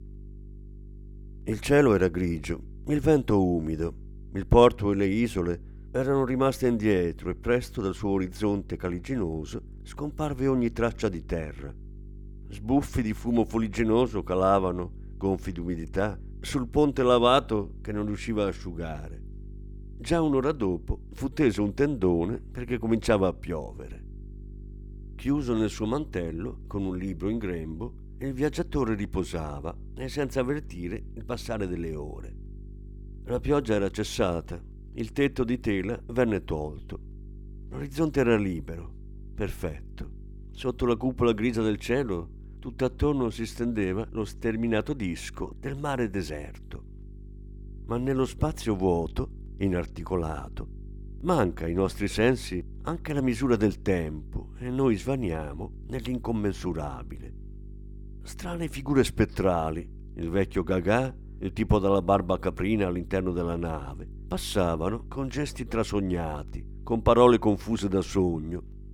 Il cielo era grigio, il vento umido. Il porto e le isole erano rimaste indietro e presto dal suo orizzonte caliginoso scomparve ogni traccia di terra. Sbuffi di fumo foliginoso calavano, gonfi d'umidità, sul ponte lavato che non riusciva a asciugare. Già un'ora dopo fu teso un tendone perché cominciava a piovere. Chiuso nel suo mantello con un libro in grembo, il viaggiatore riposava e senza avvertire il passare delle ore. La pioggia era cessata, il tetto di tela venne tolto, l'orizzonte era libero, perfetto. Sotto la cupola grigia del cielo, tutt'attorno si stendeva lo sterminato disco del mare deserto. Ma nello spazio vuoto, inarticolato, manca ai nostri sensi anche la misura del tempo e noi svaniamo nell'incommensurabile. Strane figure spettrali, il vecchio gagà il tipo dalla barba caprina all'interno della nave, passavano con gesti trasognati, con parole confuse da sogno,